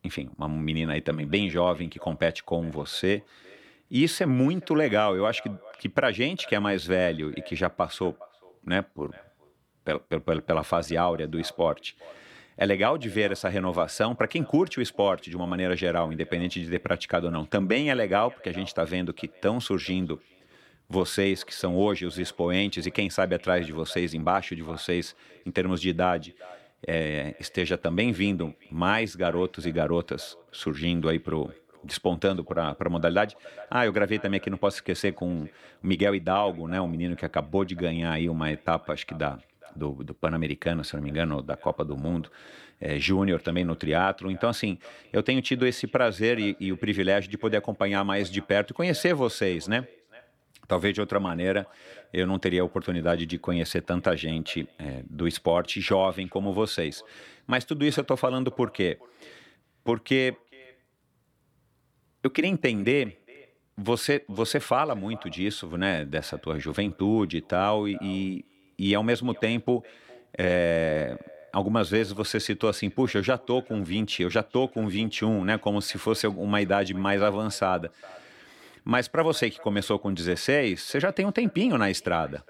enfim uma menina aí também bem jovem que compete com você isso é muito legal. Eu acho que, que para a gente que é mais velho e que já passou né, por pela, pela, pela fase áurea do esporte, é legal de ver essa renovação. Para quem curte o esporte de uma maneira geral, independente de ter praticado ou não, também é legal, porque a gente está vendo que estão surgindo vocês que são hoje os expoentes e quem sabe atrás de vocês, embaixo de vocês, em termos de idade, é, esteja também vindo mais garotos e garotas surgindo aí pro... Despontando para a modalidade. Ah, eu gravei também aqui, não posso esquecer, com o Miguel Hidalgo, né, o um menino que acabou de ganhar aí uma etapa, acho que da, do, do Pan-Americano, se não me engano, da Copa do Mundo, é, Júnior também no triatlo. Então, assim, eu tenho tido esse prazer e, e o privilégio de poder acompanhar mais de perto e conhecer vocês, né? Talvez, de outra maneira, eu não teria a oportunidade de conhecer tanta gente é, do esporte jovem como vocês. Mas tudo isso eu tô falando por quê? Porque. Eu queria entender, você você fala muito disso, né, dessa tua juventude e tal, e, e ao mesmo tempo, é, algumas vezes você citou assim, puxa, eu já tô com 20, eu já tô com 21, né, como se fosse uma idade mais avançada. Mas para você que começou com 16, você já tem um tempinho na estrada,